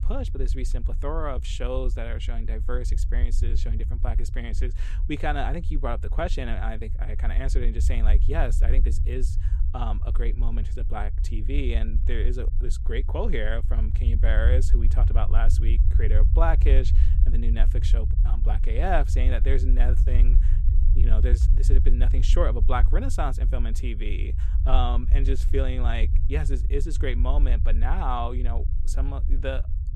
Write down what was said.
push but this recent plethora of shows that are showing diverse experiences showing different black experiences we kind of I think you brought up the question and I think I kind of answered it in just saying like yes I think this is um a great moment for the black tv and there is a this great quote here from Kenya Barris who we talked about last week creator of Blackish and the new Netflix show um, Black AF saying that there's nothing You know, there's this has been nothing short of a black renaissance in film and TV, Um, and just feeling like, yes, is this great moment? But now, you know, some the